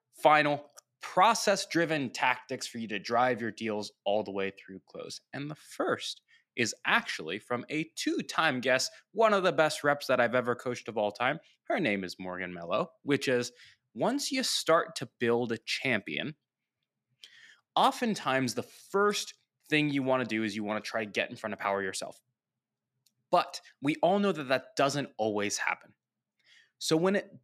final process driven tactics for you to drive your deals all the way through close. And the first, is actually from a two time guest, one of the best reps that I've ever coached of all time. Her name is Morgan Mello, which is once you start to build a champion, oftentimes the first thing you want to do is you want to try to get in front of power yourself. But we all know that that doesn't always happen. So when it